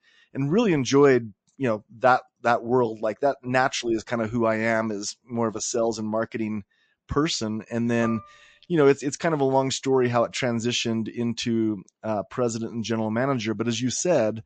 and really enjoyed. You know that that world like that naturally is kind of who I am is more of a sales and marketing person. And then you know it's it's kind of a long story how it transitioned into uh, president and general manager. But as you said,